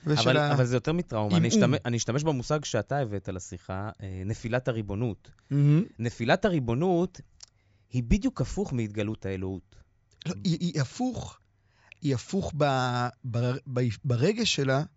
ושל העמעום. אבל זה יותר מטראומה. אני, אני אשתמש במושג שאתה הבאת לשיחה, נפילת הריבונות. Mm-hmm. נפילת הריבונות היא בדיוק הפוך מהתגלות האלוהות. לא, היא, היא הפוך, היא הפוך ב, ב, ב, ברגש שלה,